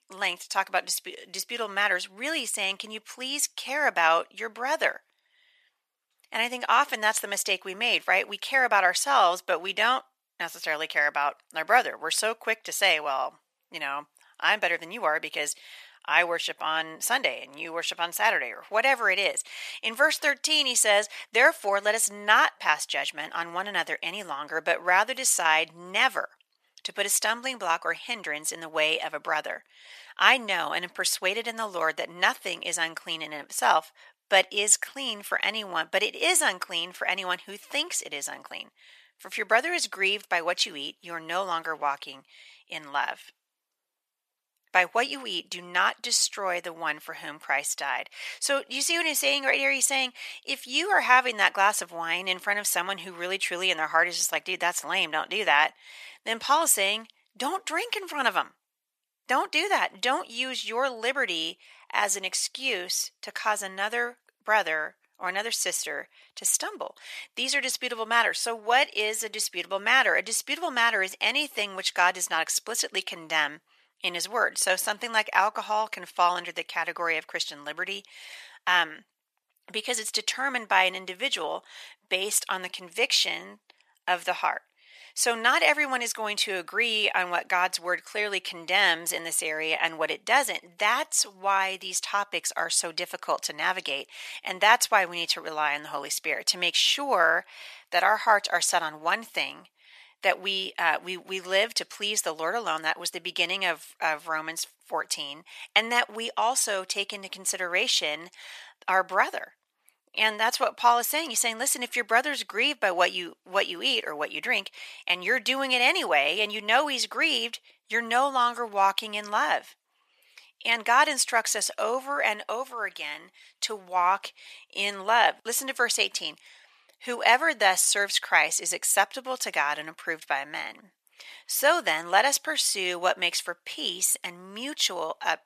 length to talk about dispute, disputable matters really saying can you please care about your brother and i think often that's the mistake we made right we care about ourselves but we don't necessarily care about our brother we're so quick to say well you know i'm better than you are because I worship on Sunday and you worship on Saturday or whatever it is. In verse 13 he says, therefore let us not pass judgment on one another any longer but rather decide never to put a stumbling block or hindrance in the way of a brother. I know and am persuaded in the Lord that nothing is unclean in itself but is clean for anyone but it is unclean for anyone who thinks it is unclean. For if your brother is grieved by what you eat, you are no longer walking in love. By what you eat, do not destroy the one for whom Christ died. So, you see what he's saying right here? He's saying, if you are having that glass of wine in front of someone who really, truly in their heart is just like, dude, that's lame, don't do that, then Paul is saying, don't drink in front of them. Don't do that. Don't use your liberty as an excuse to cause another brother or another sister to stumble. These are disputable matters. So, what is a disputable matter? A disputable matter is anything which God does not explicitly condemn. In his word. So, something like alcohol can fall under the category of Christian liberty um, because it's determined by an individual based on the conviction of the heart. So, not everyone is going to agree on what God's word clearly condemns in this area and what it doesn't. That's why these topics are so difficult to navigate. And that's why we need to rely on the Holy Spirit to make sure that our hearts are set on one thing. That we uh, we we live to please the Lord alone, that was the beginning of, of Romans fourteen, and that we also take into consideration our brother. And that's what Paul is saying, he's saying, Listen, if your brother's grieved by what you what you eat or what you drink, and you're doing it anyway, and you know he's grieved, you're no longer walking in love. And God instructs us over and over again to walk in love. Listen to verse 18. Whoever thus serves Christ is acceptable to God and approved by men. So then, let us pursue what makes for peace and mutual